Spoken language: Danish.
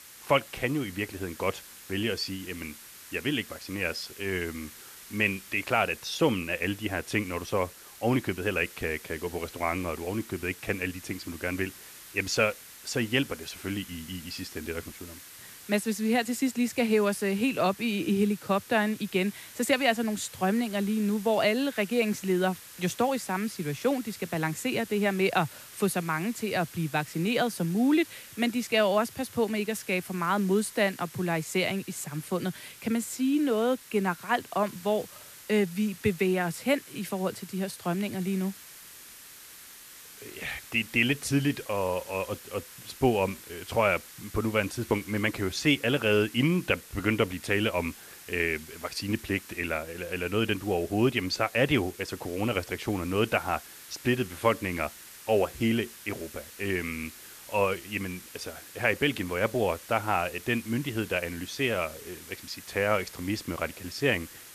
folk kan jo i virkeligheden godt vælge at sige, at jeg vil ikke vaccineres. Øhm, men det er klart, at summen af alle de her ting, når du så ovenikøbet heller ikke kan, kan gå på restauranten, og du ovenikøbet ikke kan alle de ting, som du gerne vil, jamen så så hjælper det selvfølgelig i, i, i sidste ende, det der er kommet om. Men hvis vi her til sidst lige skal hæve os helt op i, i helikopteren igen, så ser vi altså nogle strømninger lige nu, hvor alle regeringsledere jo står i samme situation. De skal balancere det her med at få så mange til at blive vaccineret som muligt, men de skal jo også passe på med ikke at skabe for meget modstand og polarisering i samfundet. Kan man sige noget generelt om, hvor øh, vi bevæger os hen i forhold til de her strømninger lige nu? Ja, det, det er lidt tidligt at, at, at, at spå om, tror jeg på nuværende tidspunkt, men man kan jo se allerede inden der begyndte at blive tale om øh, vaccinepligt eller, eller, eller noget af den du har overhovedet, jamen, så er det jo altså coronarestriktioner noget, der har splittet befolkninger over hele Europa. Øhm, og jamen, altså her i Belgien, hvor jeg bor, der har den myndighed, der analyserer øh, man terror, ekstremisme og radikalisering,